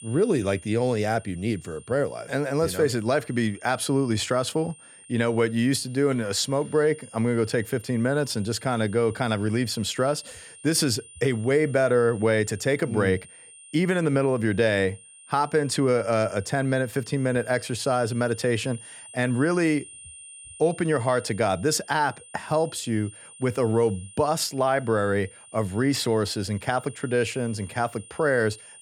really like the only app you need for a prayer life. And, and let's you know? face it, life could be absolutely stressful. You know, what you used to do in a smoke break, I'm going to go take 15 minutes and just kind of go kind of relieve some stress. This is a way better way to take a break, mm-hmm. even in the middle of your day, hop into a, a, a 10 minute, 15 minute exercise, of meditation, and really open your heart to god this app helps you with a robust library of resources and catholic traditions and catholic prayers